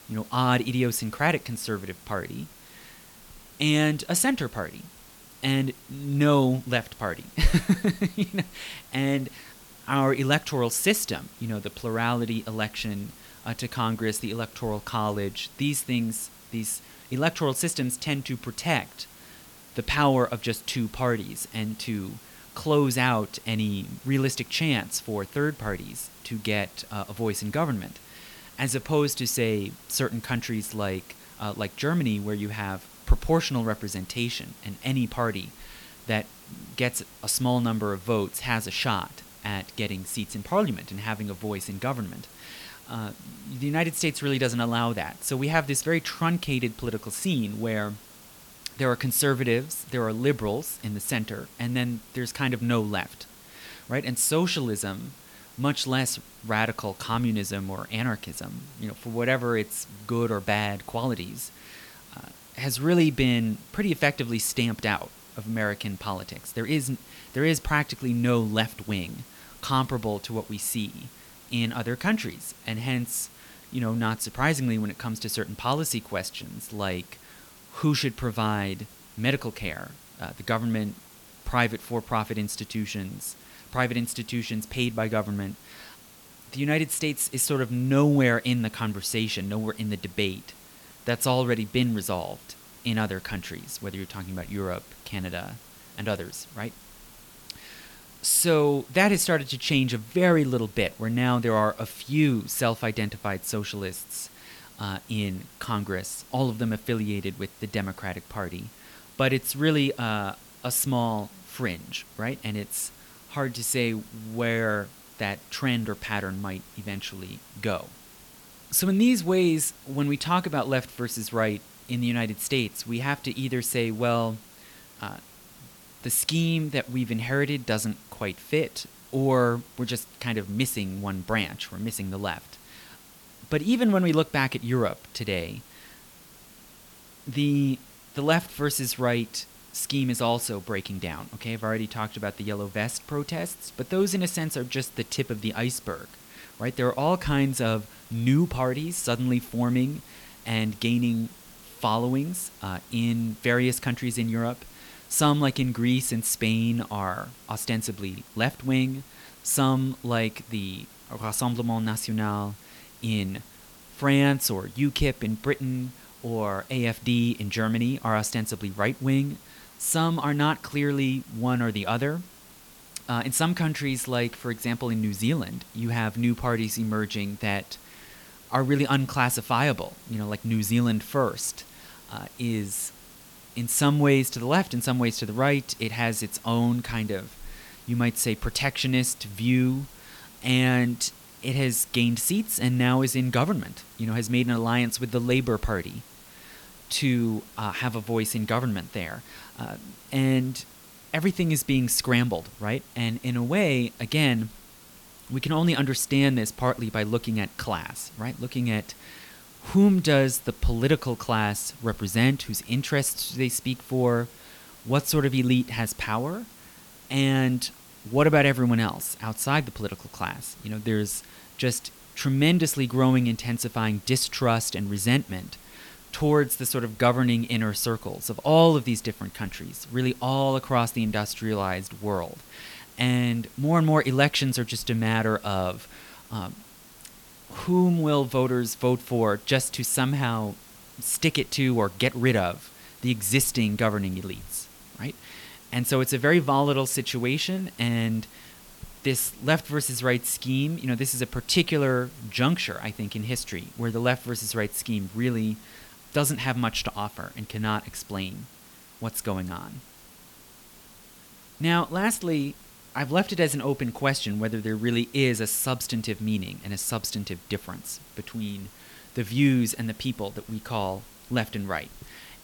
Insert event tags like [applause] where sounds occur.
you know, odd, idiosyncratic conservative party, and a center party, and no left party. [laughs] you know? And our electoral system, you know, the plurality election uh, to Congress, the electoral college, these things, these electoral systems tend to protect. The power of just two parties, and to close out any realistic chance for third parties to get uh, a voice in government, as opposed to say certain countries like uh, like Germany, where you have proportional representation, and any party that gets a small number of votes has a shot at getting seats in parliament and having a voice in government. Uh, The United States really doesn't allow that, so we have this very truncated political scene where there are conservatives there are liberals in the center and then there's kind of no left right and socialism much less radical communism or anarchism you know for whatever its good or bad qualities uh, has really been pretty effectively stamped out of american politics there is there is practically no left wing comparable to what we see in other countries and hence you know not surprisingly when it comes to certain policy questions like who should provide medical care? Uh, the government, private for profit institutions, private institutions paid by government. The United States is sort of nowhere in the conversation, nowhere in the debate that's already been resolved in other countries, whether you're talking about Europe, Canada, and others, right? So that has started to change a very little bit where now there are a few self identified socialists. Uh, in Congress, all of them affiliated with the Democratic Party. But it's really uh, a small fringe, right? And it's hard to say where that trend or pattern might eventually go. So, in these ways, when we talk about left versus right in the United States, we have to either say, well, uh, the scheme that we've inherited doesn't quite fit, or we're just kind of missing one branch, we're missing the left. But even when we look back at Europe today, the the left versus right scheme is also breaking down. okay I've already talked about the yellow vest protests, but those in a sense are just the tip of the iceberg, right There are all kinds of new parties suddenly forming and gaining followings uh, in various countries in Europe. Some like in Greece and Spain are ostensibly left-wing, some like the Rassemblement national in france or ukip in britain or afd in germany are ostensibly right-wing some are not clearly one or the other uh, in some countries like for example in new zealand you have new parties emerging that are really unclassifiable you know like new zealand first uh, is in some ways to the left in some ways to the right it has its own kind of you might say protectionist view and it has gained seats and now is in government you know has made an alliance with the labor party to uh, have a voice in government there uh, and everything is being scrambled right and in a way again we can only understand this partly by looking at class right looking at whom does the political class represent whose interests do they speak for what sort of elite has power and what about everyone else outside the political class? you know, there's just tremendously growing intensifying distrust and resentment towards the sort of governing inner circles of all of these different countries, really all across the industrialized world. and more and more elections are just a matter of um, whom will voters vote for just to somehow stick it to or get rid of the existing governing elites, right? And so it's a very volatile situation. And this left versus right scheme, you know, this is a particular juncture, I think, in history where the left versus right scheme really doesn't have much to offer and cannot explain what's going on. Now, lastly, I've left it as an open question whether there really is a substantive meaning and a substantive difference between the views and the people that we call left and right.